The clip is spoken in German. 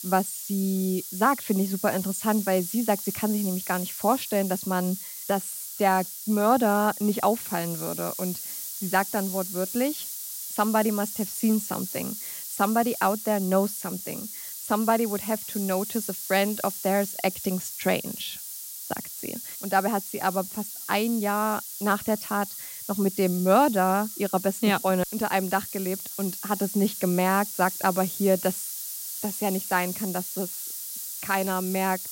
was sie sagt, finde ich super interessant, weil sie sagt, sie kann sich nämlich gar nicht vorstellen, dass man dass der Mörder nicht auffallen würde. Und sie sagt dann wortwörtlich: Somebody must have seen something. Somebody out there knows something. Somebody would have to notice a friend of theirs acting strange. Sagt sie. Und dabei hat sie aber fast ein Jahr nach der Tat noch mit dem Mörder ihrer besten ja. Freundin unter einem Dach gelebt und hat es nicht gemerkt, sagt aber hier, dass das ja nicht sein kann, dass das keiner merkt,